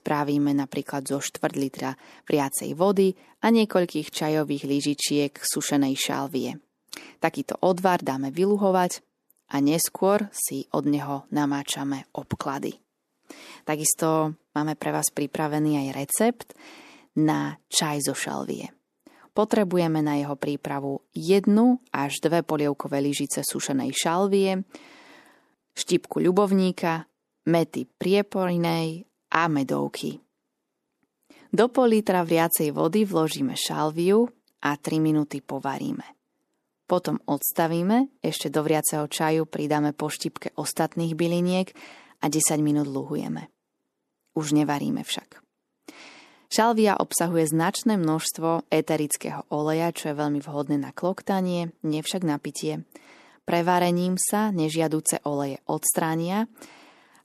napríklad zo 4 litra vody a niekoľkých čajových lyžičiek sušenej šalvie. Takýto odvar dáme vyluhovať a neskôr si od neho namáčame obklady. Takisto máme pre vás pripravený aj recept na čaj zo šalvie. Potrebujeme na jeho prípravu jednu až dve polievkové lyžice sušenej šalvie, štipku ľubovníka, mety priepornej a medovky. Do pol litra viacej vody vložíme šalviu a 3 minúty povaríme. Potom odstavíme, ešte do vriaceho čaju pridáme po štipke ostatných byliniek a 10 minút lúhujeme. Už nevaríme však. Šalvia obsahuje značné množstvo eterického oleja, čo je veľmi vhodné na kloktanie, nevšak na pitie prevarením sa nežiaduce oleje odstránia